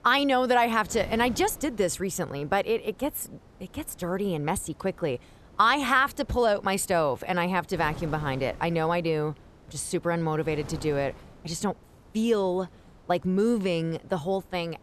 I know that I have to, and I just did this recently. But it, it gets, it gets dirty and messy quickly. I have to pull out my stove and I have to vacuum behind it. I know I do. I'm just super unmotivated to do it. I just don't. Feel like moving the whole thing